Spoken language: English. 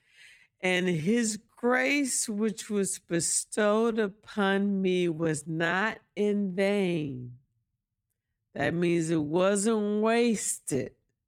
And His grace, which was bestowed upon me, was not in vain. That means it wasn't wasted.